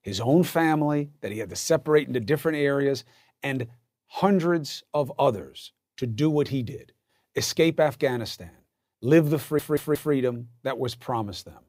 his own family that he had to separate into different areas and hundreds of others to do what he did escape Afghanistan, live the freedom that was promised them.